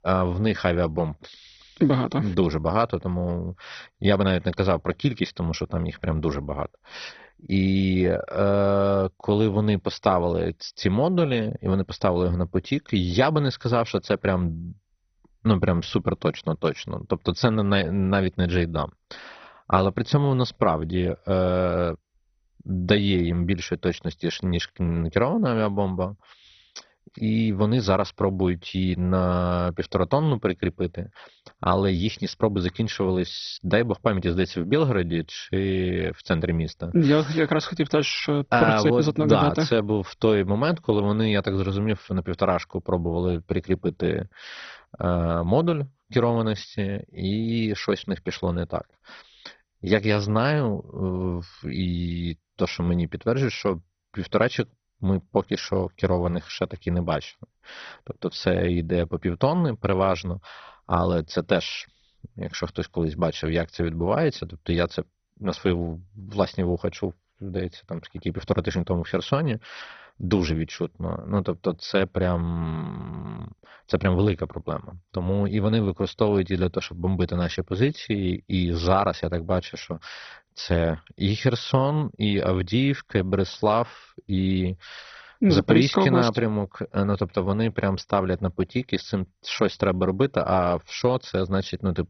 в них авіабомб. Багато. Дуже багато. Тому я би навіть не казав про кількість, тому що там їх прям дуже багато. І е, коли вони поставили ці модулі, і вони поставили його на потік, я би не сказав, що це прям ну прям супер точно точно. Тобто це не навіть не Джейдан. Але при цьому насправді е, дає їм більшої точності ніж на керована авіабомба. І вони зараз пробують її на півторатонну прикріпити, але їхні спроби закінчувались, дай Бог, пам'яті здається, в Білгороді чи в центрі міста. Я, я якраз хотів теж про епізод нагадати. Так, да, це був той момент, коли вони, я так зрозумів, на півторашку пробували прикріпити модуль керованості, і щось в них пішло не так. Як я знаю, і то, що мені підтверджує, що півторачок. Ми поки що керованих ще таки не бачимо. Тобто, це йде по півтонни, переважно. Але це теж, якщо хтось колись бачив, як це відбувається. Тобто, я це на свої власні вуха чув, здається, там, скільки півтора тижні тому в Херсоні дуже відчутно. Ну тобто, це прям. Це прям велика проблема. Тому і вони використовують і для того, щоб бомбити наші позиції. І зараз я так бачу, що це Іхерсон, і Херсон, і Бреслав і. Береслав, і... Запорізький напрямок, ну тобто вони прям ставлять на потік і з цим щось треба робити. А в що це значить, ну,